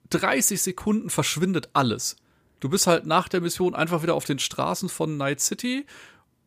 30 Sekunden verschwindet alles. Du bist halt nach der Mission einfach wieder auf den Straßen von Night City